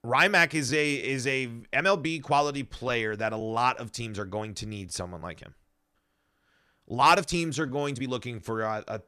Rymack is a is a MLB quality player that a lot of teams are going to need. Someone like him, a lot of teams are going to be looking for a, a